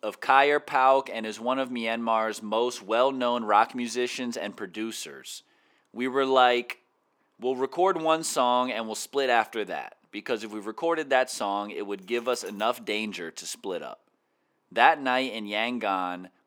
of kyar Pauk and is one of Myanmar's most well known rock musicians and producers. We were like, we'll record one song and we'll split after that, because if we recorded that song, it would give us enough danger to split up. That night in Yangon